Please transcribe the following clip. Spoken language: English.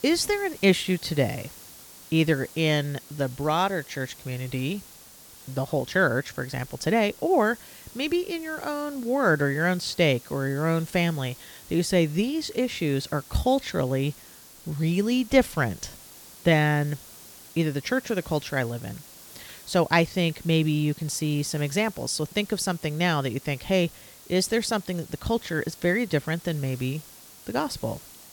is there an issue today either in the broader church community the whole church for example today or maybe in your own ward or your own stake or your own family that you say these issues are culturally really different than either the church or the culture i live in so, I think maybe you can see some examples. So, think of something now that you think, hey, is there something that the culture is very different than maybe the gospel